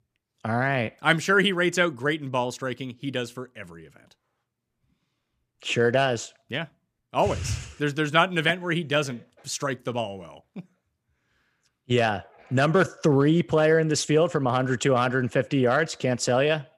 All right. I'm sure he rates out great in ball striking. He does for every event. Sure does, yeah. Always. There's, there's not an event where he doesn't strike the ball well. yeah, number three player in this field from 100 to 150 yards can't sell you.